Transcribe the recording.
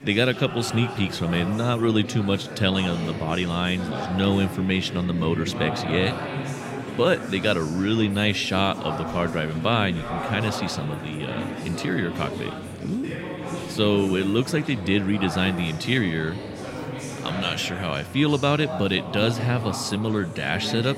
they got a couple sneak peeks from it, Not really too much telling on the body lines. There's no information on the motor specs yet. But they got a really nice shot of the car driving by, and you can kind of see some of the uh, interior cockpit. Ooh. So it looks like they did redesign the interior i'm not sure how i feel about it but it does have a similar dash setup